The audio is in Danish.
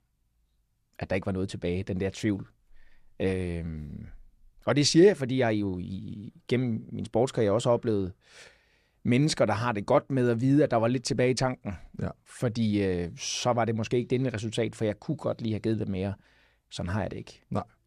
at der ikke var noget tilbage, den der tvivl. Øh, og det siger jeg, fordi jeg jo i, gennem min sportskarriere jeg også oplevet mennesker, der har det godt med at vide, at der var lidt tilbage i tanken. Ja. Fordi øh, så var det måske ikke det resultat, for jeg kunne godt lige have givet det mere. Sådan har jeg det ikke. Nej,